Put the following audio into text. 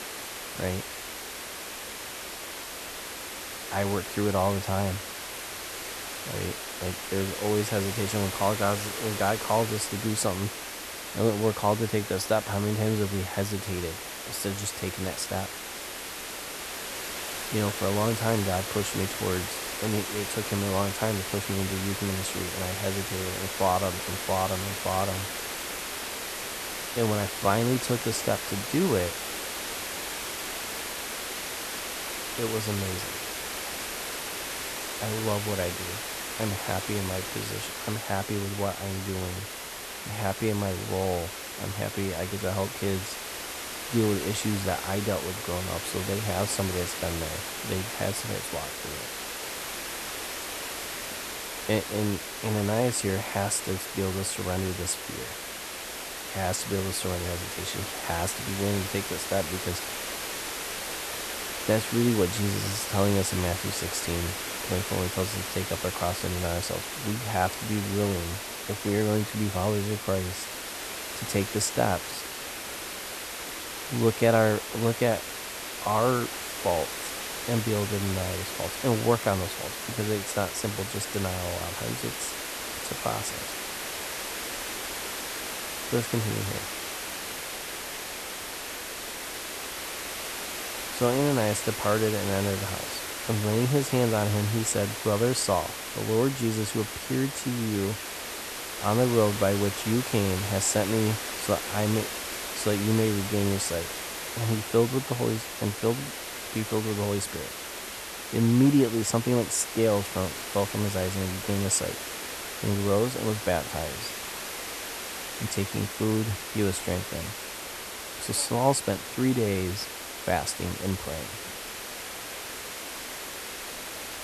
right i work through it all the time right like there's always hesitation when call god when god calls us to do something and we're called to take that step how many times have we hesitated instead of just taking that step you know for a long time god pushed me towards and it took him a long time to push me into youth ministry and I hesitated and fought him and fought him and fought him and when I finally took the step to do it, it was amazing. I love what I do. I'm happy in my position. I'm happy with what I'm doing. I'm happy in my role. I'm happy I get to help kids deal with issues that I dealt with growing up. So they have somebody that's been there, they've had somebody that's walked through it. And, and, and Ananias here has to be able to surrender this fear has to be able to surrender hesitation he has to be willing to take that step because that's really what jesus is telling us in matthew 16 24 when he tells us to take up our cross and deny ourselves we have to be willing if we are going to be followers of christ to take the steps look at our look at our faults and be able to deny those faults and work on those faults because it's not simple just denial a lot of times it's it's a process let us continue here. so Ananias departed and entered the house and laying his hands on him, he said, "Brother Saul, the Lord Jesus who appeared to you on the road by which you came has sent me so that I may so that you may regain your sight and he filled with the holy and filled be filled with the Holy Spirit. immediately something like scales from, fell from his eyes and he regained his sight. then he rose and was baptized and taking food he was strengthened so saul spent three days fasting and praying